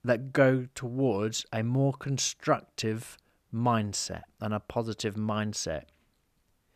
that go towards a more constructive mindset and a positive mindset.